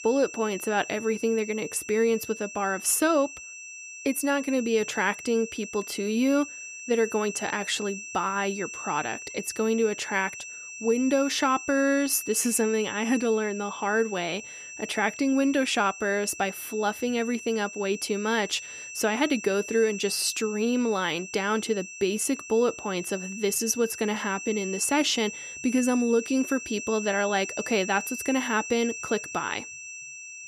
bullet points about everything they're going to experience with a bar of soap, it's not going to be attracting people to you that are going to actually buy your product, it's going to attract Window shoppers. This is something I had to learn the hard way. Attracting window shoppers by fluffing everything up way too much. So I had to go through and just streamline down to the basic bullet points of this is what's going to happen in the session because I'm looking for people that are like, okay, that's what's going to happen. Click buy.